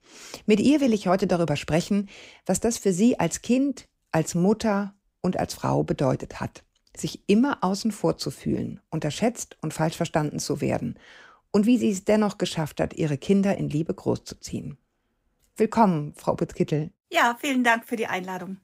Mit ihr will ich heute darüber sprechen, was das für sie als Kind, als Mutter und als Frau bedeutet hat. Sich immer außen vor zu fühlen, unterschätzt und falsch verstanden zu werden. Und wie sie es dennoch geschafft hat, ihre Kinder in Liebe großzuziehen. Willkommen, Frau Putzkittel. Ja, vielen Dank für die Einladung.